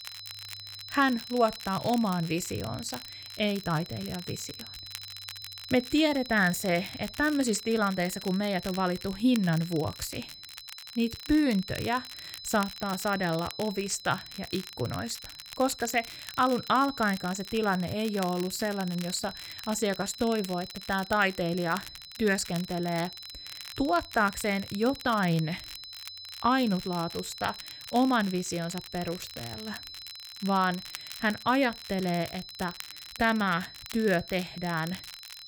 hän luottaa omaan visioonsa, ei taiteilijan visioon. Me tiedetään se, että tämmöisissä tilanteissa, kun meidät on valittu hinnan vuoksi, niitä pyyntöjä saattaa sadella ovista ja ikkunoista. Koska se alun alkaenkaan se tilanne ei ole ollut sellainen, jossa asiakas toivoo, että tämä taiteilija työskentelee tuottaakseen jotain ainutlaatusta oman visionsa perusteella, vaan hän ajattelee, että tämä työ tehdään